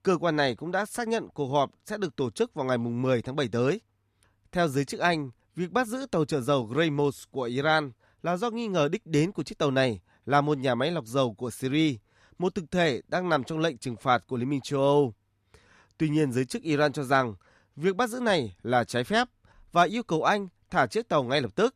Cơ quan này cũng đã xác nhận cuộc họp sẽ được tổ chức vào ngày 10 tháng 7 tới. Theo giới chức Anh, việc bắt giữ tàu chở dầu Greymos của Iran là do nghi ngờ đích đến của chiếc tàu này là một nhà máy lọc dầu của Syria, một thực thể đang nằm trong lệnh trừng phạt của Liên minh châu Âu. Tuy nhiên, giới chức Iran cho rằng việc bắt giữ này là trái phép và yêu cầu Anh thả chiếc tàu ngay lập tức,